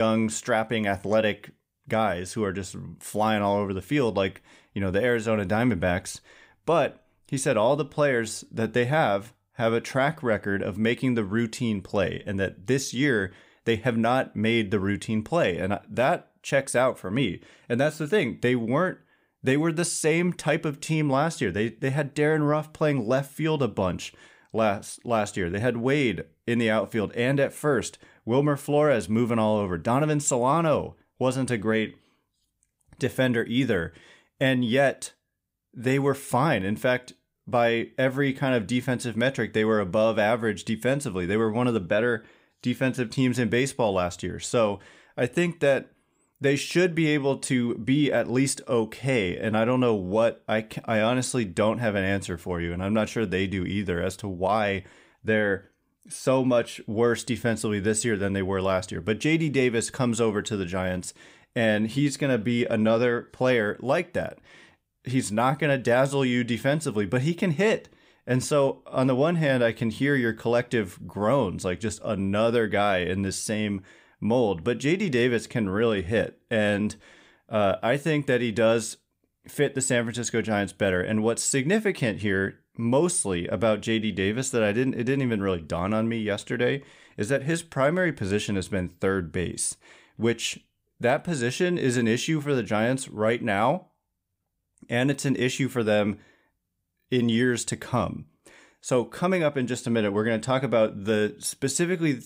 strapping athletic guys who are just flying all over the field like you know the arizona diamondbacks but he said all the players that they have have a track record of making the routine play and that this year they have not made the routine play and that checks out for me and that's the thing they weren't they were the same type of team last year they, they had darren ruff playing left field a bunch Last last year. They had Wade in the outfield and at first. Wilmer Flores moving all over. Donovan Solano wasn't a great defender either. And yet they were fine. In fact, by every kind of defensive metric, they were above average defensively. They were one of the better defensive teams in baseball last year. So I think that. They should be able to be at least okay, and I don't know what I—I I honestly don't have an answer for you, and I'm not sure they do either as to why they're so much worse defensively this year than they were last year. But J.D. Davis comes over to the Giants, and he's going to be another player like that. He's not going to dazzle you defensively, but he can hit. And so, on the one hand, I can hear your collective groans, like just another guy in this same mold but jd davis can really hit and uh, i think that he does fit the san francisco giants better and what's significant here mostly about jd davis that i didn't it didn't even really dawn on me yesterday is that his primary position has been third base which that position is an issue for the giants right now and it's an issue for them in years to come so coming up in just a minute, we're going to talk about the specifically